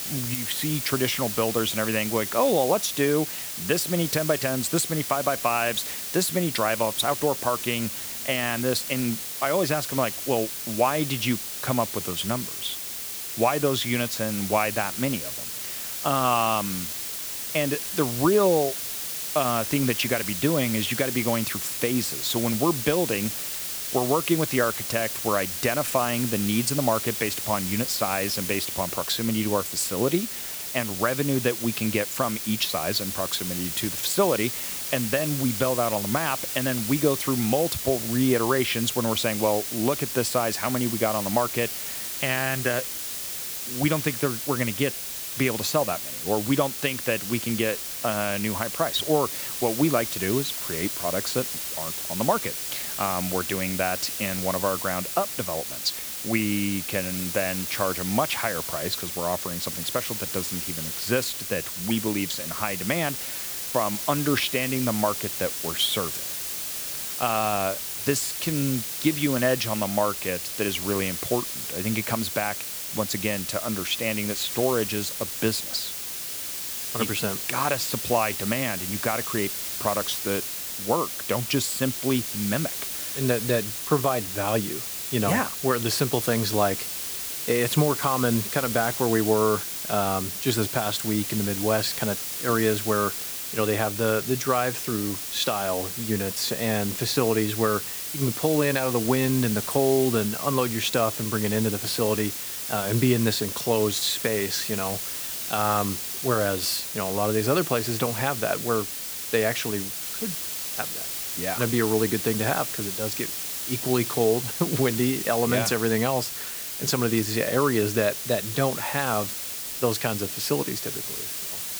you see traditional builders and everything like, oh, well, let's do this many 10 by 10s, this many five by fives, this many drive-ups, outdoor parking, and this. And I always ask them, like, well, why did you come up with those numbers? Why those units and why that many of them? Um and the real uh, thing that you gotta be doing is you gotta be going through phases. So when we're building we're working with the architect. We're identifying the needs in the market based upon unit size and based upon proximity to our facility, and revenue that we can get from each size and proximity to the facility. And then we build out on the map, and then we go through multiple reiterations when we're saying, "Well, look at this size. How many we got on the market?" And uh, we don't think they're, we're going to get be able to sell that many, or we don't think that we can get. A new high price. Or what we like to do is create products that aren't on the market. Um, we're doing that in one of our ground up developments. We can then charge a much higher price because we're offering something special that doesn't even exist, that we believe is in high demand from understanding the market that we're serving. Uh, this can give you an edge on the market that is really important. I think it comes back once again to understanding that storage is a business. Hundred percent. Got to supply demand, and you have got to create products that work. Don't just simply mimic, and that, that provide value. You know, yeah. Where the simple things like it's more common, kind of back where we were, um, just this past week in the Midwest, kind of areas where you know they have the the drive-through style units and facilities where you can pull in out of the wind and the cold, and unload your stuff and bring it into the facility uh, and be in this enclosed space. You know. Um whereas you know, a lot of these other places don't have that where they actually could have that. Yeah, and that'd be a really good thing to have because it does get equally cold, windy elements, yeah. everything else in some of these areas that that don't have those kinds of facilities typically. so